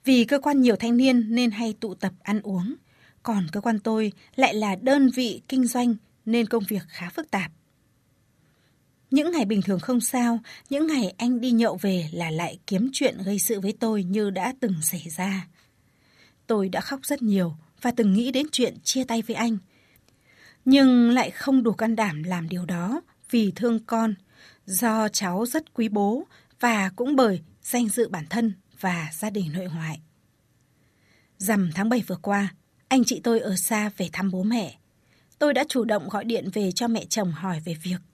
Vì cơ quan nhiều thanh niên nên hay tụ tập ăn uống, còn cơ quan tôi lại là đơn vị kinh doanh nên công việc khá phức tạp. Những ngày bình thường không sao, những ngày anh đi nhậu về là lại kiếm chuyện gây sự với tôi như đã từng xảy ra. Tôi đã khóc rất nhiều và từng nghĩ đến chuyện chia tay với anh. Nhưng lại không đủ can đảm làm điều đó vì thương con, do cháu rất quý bố và cũng bởi danh dự bản thân và gia đình nội ngoại. Dằm tháng 7 vừa qua, anh chị tôi ở xa về thăm bố mẹ. Tôi đã chủ động gọi điện về cho mẹ chồng hỏi về việc